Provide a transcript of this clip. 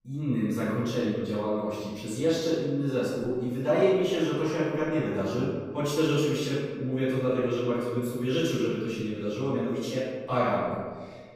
innym zakończeniu działalności przez jeszcze inny zespół, i wydaje mi się, że to się akurat nie wydarzy. Choć też oczywiście mówię to, dlatego że bardzo bym sobie życzył, żeby to się nie wydarzyło mianowicie Paramore.